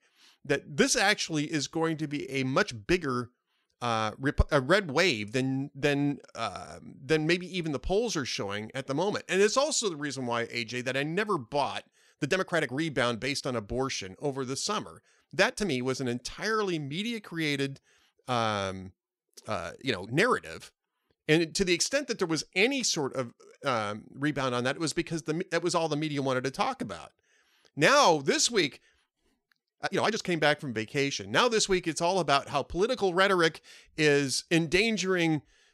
that this actually is going to be a much bigger uh, a red wave, than then, uh, then maybe even the polls are showing at the moment, and it's also the reason why AJ that I never bought the Democratic rebound based on abortion over the summer. That to me was an entirely media-created, um, uh, you know, narrative, and to the extent that there was any sort of um, rebound on that, it was because the that was all the media wanted to talk about. Now this week. You know, I just came back from vacation. Now, this week, it's all about how political rhetoric is endangering